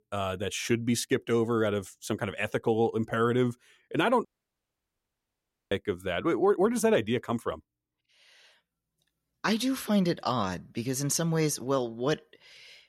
uh, that should be skipped over out of some kind of ethical imperative. And I don't make of that? Where, where, where does that idea come from? I do find it odd because, in some ways, well, what,